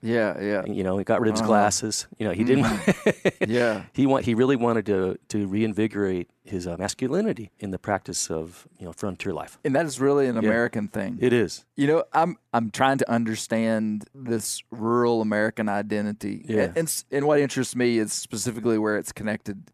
yeah yeah and, you know he got rid of his uh-huh. glasses you know he didn't mm. yeah he want he really wanted to to reinvigorate his uh, masculinity in the practice of, you know, frontier life. And that's really an yeah. American thing. It is. You know, I'm I'm trying to understand this rural American identity. Yeah. And, and and what interests me is specifically where it's connected